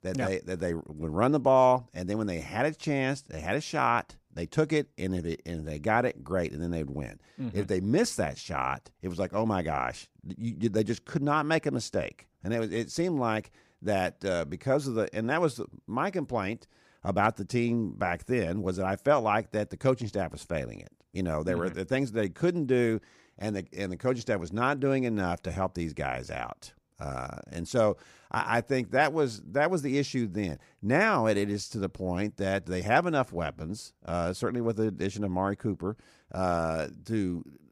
That yep. they that they would run the ball, and then when they had a chance, they had a shot they took it and, if it and they got it great and then they'd win mm-hmm. if they missed that shot it was like oh my gosh you, they just could not make a mistake and it, it seemed like that uh, because of the and that was the, my complaint about the team back then was that i felt like that the coaching staff was failing it you know there mm-hmm. were the things that they couldn't do and the and the coaching staff was not doing enough to help these guys out uh, and so I, I think that was that was the issue then. Now it, it is to the point that they have enough weapons. Uh, certainly with the addition of Mari Cooper, uh, to